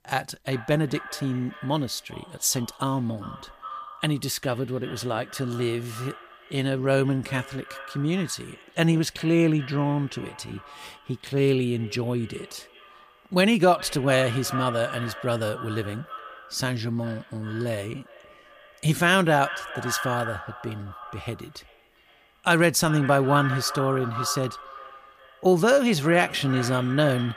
at a Benedictine monastery at Saint Armand. And he discovered what it was like to live. In a Roman Catholic community, and he was clearly drawn to it. He, he clearly enjoyed it. When he got to where his mother and his brother were living, Saint Germain en Laye, he found out that his father had been beheaded. I read something by one historian who said, Although his reaction is unknown,